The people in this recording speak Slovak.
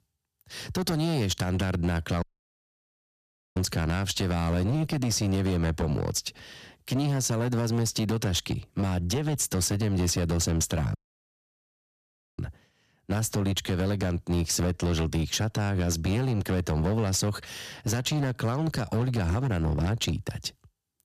Toto nie je štandardná klaunská návšteva, ale niekedy si nevieme pomôcť. Kniha sa ledva zmestí do tašky. Má 978 strán na stoličke v elegantných svetložltých šatách a s bielým kvetom vo vlasoch začína klaunka Olga Havranová čítať.